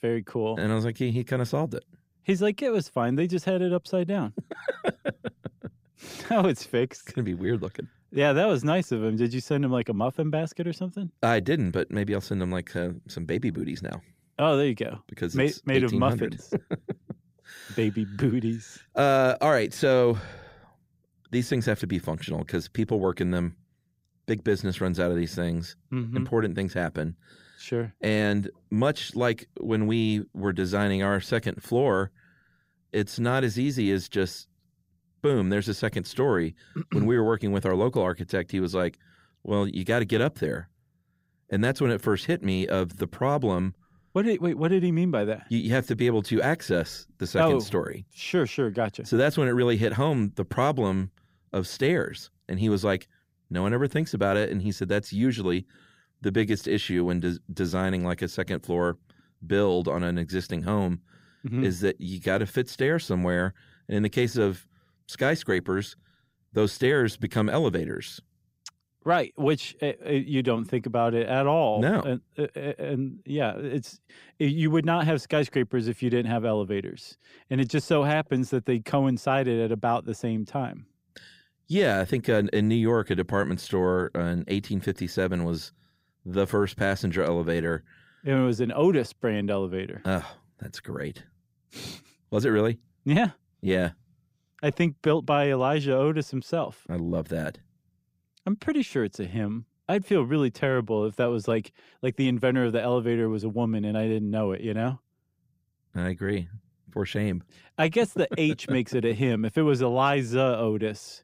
cool and i was like he, he kind of solved it he's like it was fine they just had it upside down now oh, it's fixed it's gonna be weird looking yeah that was nice of him did you send him like a muffin basket or something i didn't but maybe i'll send him like uh, some baby booties now oh there you go because Ma- it's made of muffins baby booties uh, all right so these things have to be functional because people work in them big business runs out of these things mm-hmm. important things happen sure and much like when we were designing our second floor it's not as easy as just Boom, there's a second story. When we were working with our local architect, he was like, Well, you got to get up there. And that's when it first hit me of the problem. What did, wait, what did he mean by that? You, you have to be able to access the second oh, story. Sure, sure. Gotcha. So that's when it really hit home the problem of stairs. And he was like, No one ever thinks about it. And he said, That's usually the biggest issue when de- designing like a second floor build on an existing home mm-hmm. is that you got to fit stairs somewhere. And in the case of, Skyscrapers those stairs become elevators. Right, which uh, you don't think about it at all. No. And, and and yeah, it's it, you would not have skyscrapers if you didn't have elevators. And it just so happens that they coincided at about the same time. Yeah, I think uh, in New York a department store in 1857 was the first passenger elevator. And it was an Otis brand elevator. Oh, that's great. was it really? Yeah. Yeah i think built by elijah otis himself i love that i'm pretty sure it's a hymn i'd feel really terrible if that was like like the inventor of the elevator was a woman and i didn't know it you know i agree for shame i guess the h makes it a hymn if it was eliza otis